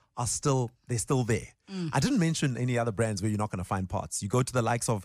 are still, they're still there. Mm. I didn't mention any other brands where you're not going to find parts. You go to the likes of